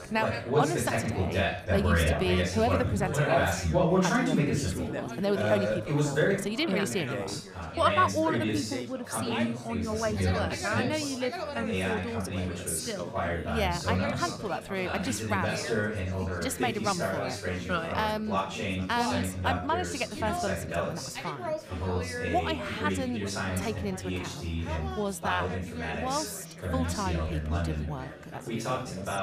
Now on a Saturday, there used to be whoever the presenter was, and whoever the newsreader was, and they were the only people in the building, so you didn't yeah. really see anyone. What about all of the people that would have seen you on your way to work? I know you live only four doors away, but still. Yeah, I hadn't thought that through. I just ran, just made a run for it, right? Um, and I managed to get the first bulletin done, and that was fine. What I hadn't taken into account was that whilst full time people didn't work at the weekends,